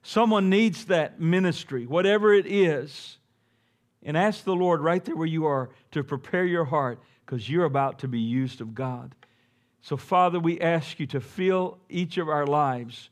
Someone needs that ministry, whatever it is, and ask the Lord right there where you are to prepare your heart because you're about to be used of God. So, Father, we ask you to fill each of our lives